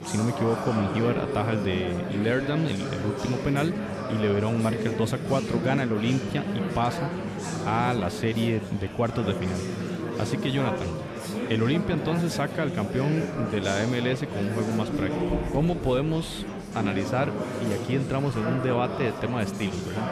si no me equivoco, Menjivar ataja el de Lerdam, el, el último penal y Leverón marca el 2 a 4, gana el Olimpia y pasa a la serie de cuartos de final. Así que Jonathan, el Olimpia entonces saca al campeón de la MLS con un juego más práctico. ¿Cómo podemos analizar y aquí entramos en un debate de tema de estilos, ¿verdad?